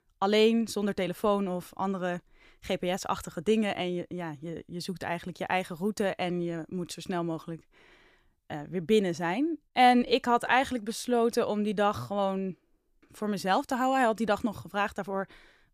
alleen, zonder telefoon of andere GPS-achtige dingen. En je, ja, je, je zoekt eigenlijk je eigen route en je moet zo snel mogelijk. Uh, weer binnen zijn. En ik had eigenlijk besloten om die dag gewoon voor mezelf te houden. Hij had die dag nog gevraagd daarvoor,